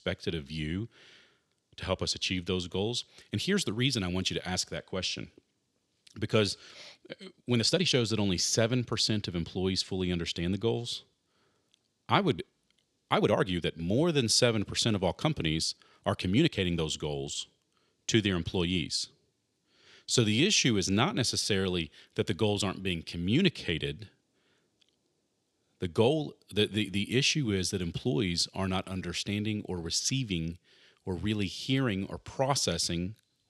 of you to help us achieve those goals?" And here's the reason I want you to ask that question, because when the study shows that only seven percent of employees fully understand the goals, I would I would argue that more than seven percent of all companies are communicating those goals to their employees so the issue is not necessarily that the goals aren't being communicated the goal the, the, the issue is that employees are not understanding or receiving or really hearing or processing